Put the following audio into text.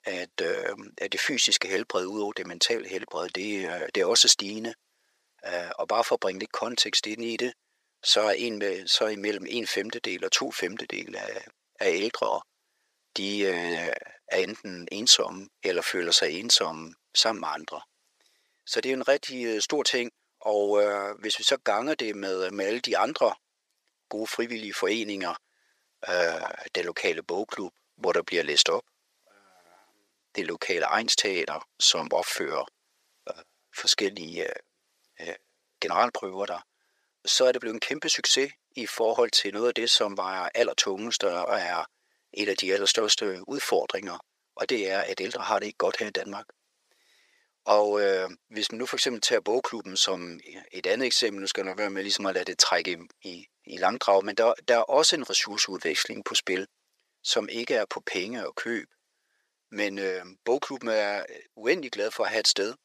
at, øh, at det fysiske helbred, udover det mentale helbred, det, øh, det er også stigende. Og bare for at bringe lidt kontekst ind i det, så er en med, så imellem en femtedel og to femtedel af, af ældre, de øh, er enten ensomme eller føler sig ensomme sammen med andre. Så det er en rigtig stor ting. Og øh, hvis vi så ganger det med, med alle de andre gode frivillige foreninger, øh, det lokale bogklub, hvor der bliver læst op, det lokale ejendsteater, som opfører øh, forskellige generelt prøver der, så er det blevet en kæmpe succes i forhold til noget af det, som var allertungest og er et af de allerstørste udfordringer, og det er, at ældre har det ikke godt her i Danmark. Og øh, hvis man nu for eksempel tager bogklubben som et andet eksempel, nu skal man være med ligesom at lade det trække i, i, i langdrag, men der, der er også en ressourceudveksling på spil, som ikke er på penge og køb, men øh, bogklubben er uendelig glad for at have et sted